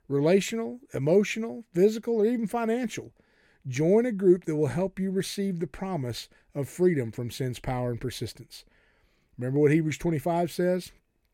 relational emotional physical or even financial join a group that will help you receive the promise of freedom from sin's power and persistence remember what hebrews 25 says